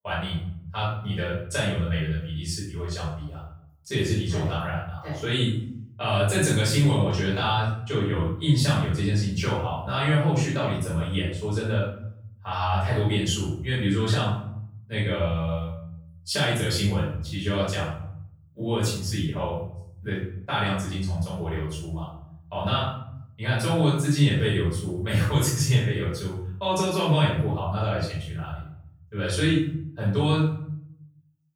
你，他你的占有的美元的比例势必会降低啊，这也是理所当然啊。所以呃，这整个新闻我觉得大家就有印象有这件事情就好。那因为后续到底怎么演，说真的啊，太多变数。因为比如说像。那个下一则新闻其实就要讲乌俄情势以后，那大量资金从中国流出嘛。好，那你看中国资金也被流出，美国资金也被流出，欧洲状况也不好，那到底钱去哪里？对不对所以很多